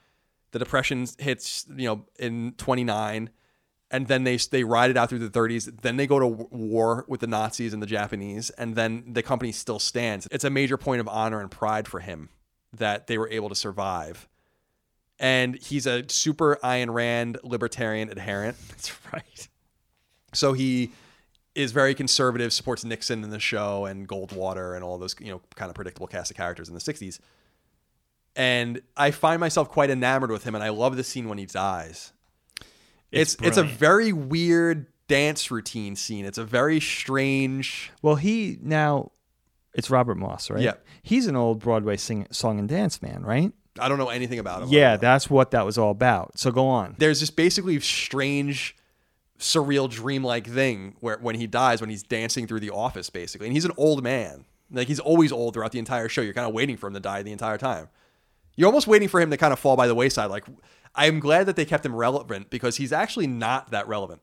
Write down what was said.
the depression hits you know in twenty nine and then they, they ride it out through the 30s then they go to war with the nazis and the japanese and then the company still stands it's a major point of honor and pride for him that they were able to survive and he's a super iron rand libertarian adherent that's right so he is very conservative supports nixon in the show and goldwater and all those you know kind of predictable cast of characters in the 60s and i find myself quite enamored with him and i love the scene when he dies it's it's, it's a very weird dance routine scene. It's a very strange well he now it's Robert Moss right yeah. he's an old Broadway sing, song and dance man, right? I don't know anything about him. Yeah, that's no. what that was all about. So go on. There's this basically strange surreal dreamlike thing where when he dies when he's dancing through the office, basically. and he's an old man. like he's always old throughout the entire show. you're kind of waiting for him to die the entire time. You're almost waiting for him to kind of fall by the wayside. Like, I'm glad that they kept him relevant because he's actually not that relevant.